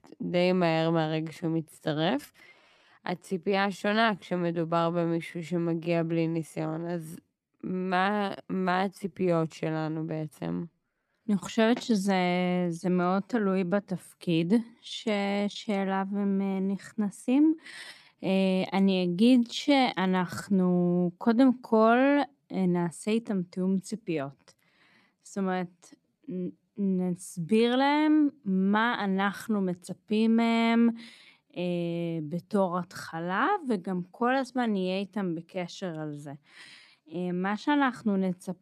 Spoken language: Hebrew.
די מהר מהרגע שהוא מצטרף. הציפייה שונה כשמדובר במישהו שמגיע בלי ניסיון, אז מה, מה הציפיות שלנו בעצם? אני חושבת שזה מאוד תלוי בתפקיד ש, שאליו הם נכנסים. אני אגיד שאנחנו, קודם כל נעשה איתם תיאום ציפיות. זאת אומרת, נסביר להם מה אנחנו מצפים מהם. Uh, בתור התחלה וגם כל הזמן יהיה איתם בקשר על זה. Uh, מה שאנחנו